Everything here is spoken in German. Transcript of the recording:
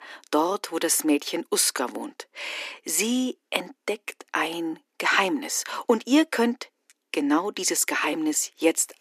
dort, wo das Mädchen Uska wohnt. Sie entdeckt ein Geheimnis und ihr könnt genau dieses Geheimnis jetzt